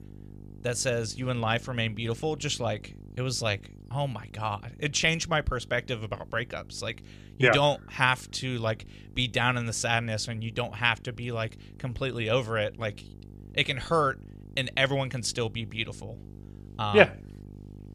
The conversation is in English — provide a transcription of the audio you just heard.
that says you and life remain beautiful. Just like it was like, oh my god, it changed my perspective about breakups. Like yeah. you don't have to like be down in the sadness, and you don't have to be like completely over it. Like it can hurt, and everyone can still be beautiful. Um, yeah,